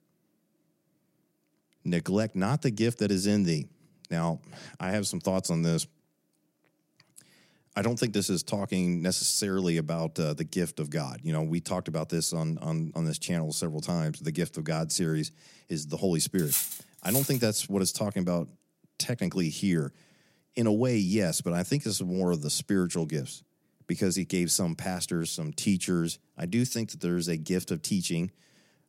Neglect not the gift that is in thee. Now, I have some thoughts on this. I don't think this is talking necessarily about uh, the gift of God. You know, we talked about this on, on on this channel several times. The gift of God series is the Holy Spirit. I don't think that's what it's talking about technically here. In a way, yes, but I think this is more of the spiritual gifts because he gave some pastors, some teachers. I do think that there's a gift of teaching,